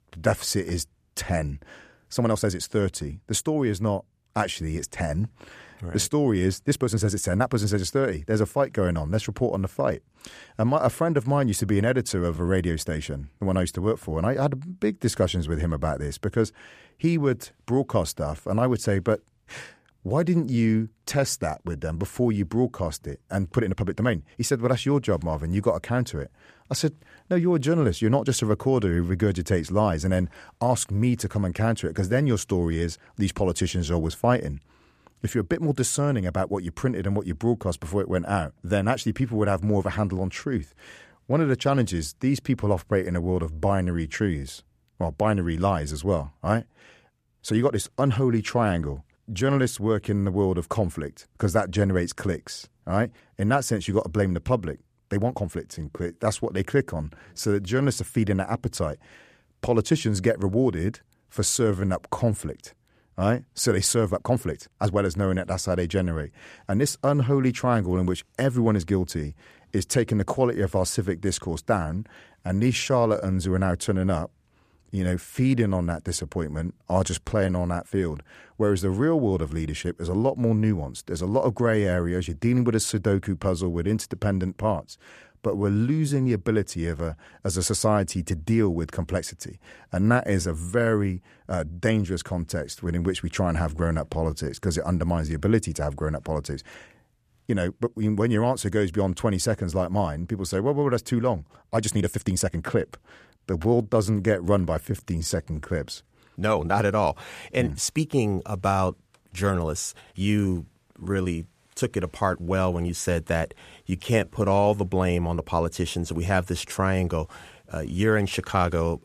the deficit is 10. Someone else says it's 30. The story is not actually it's 10. Right. The story is this person says it's 10, that person says it's 30. There's a fight going on. Let's report on the fight. And my, a friend of mine used to be an editor of a radio station, the one I used to work for, and I had big discussions with him about this because he would broadcast stuff, and I would say, but. Why didn't you test that with them before you broadcast it and put it in the public domain? He said, well, that's your job, Marvin. You've got to counter it. I said, no, you're a journalist. You're not just a recorder who regurgitates lies and then ask me to come and counter it because then your story is these politicians are always fighting. If you're a bit more discerning about what you printed and what you broadcast before it went out, then actually people would have more of a handle on truth. One of the challenges, these people operate in a world of binary truths, well, binary lies as well, right? So you've got this unholy triangle journalists work in the world of conflict because that generates clicks right in that sense you've got to blame the public they want conflict and click that's what they click on so that journalists are feeding that appetite politicians get rewarded for serving up conflict right so they serve up conflict as well as knowing that that's how they generate and this unholy triangle in which everyone is guilty is taking the quality of our civic discourse down and these charlatans who are now turning up you know, feeding on that disappointment are just playing on that field. Whereas the real world of leadership is a lot more nuanced. There's a lot of gray areas. You're dealing with a Sudoku puzzle with interdependent parts, but we're losing the ability of a, as a society to deal with complexity. And that is a very uh, dangerous context within which we try and have grown up politics because it undermines the ability to have grown up politics. You know, but when your answer goes beyond 20 seconds like mine, people say, well, well that's too long. I just need a 15 second clip. The world doesn't get run by 15 second clips. No, not at all. And mm. speaking about journalists, you really took it apart well when you said that you can't put all the blame on the politicians. We have this triangle. Uh, you're in Chicago. Uh,